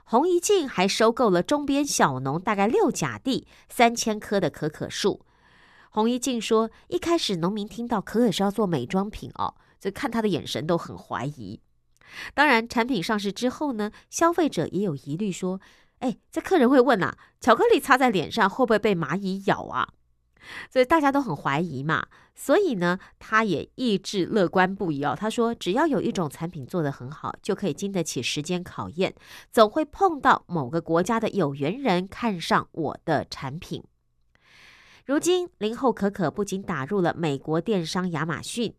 洪一静还收购了周边小农大概六甲地三千棵的可可树。洪一静说，一开始农民听到可可是要做美妆品哦，就看他的眼神都很怀疑。当然，产品上市之后呢，消费者也有疑虑，说，哎，在客人会问啊，巧克力擦在脸上会不会被蚂蚁咬啊？所以大家都很怀疑嘛，所以呢，他也一直乐观不已哦，他说，只要有一种产品做得很好，就可以经得起时间考验，总会碰到某个国家的有缘人看上我的产品。如今，零后可可不仅打入了美国电商亚马逊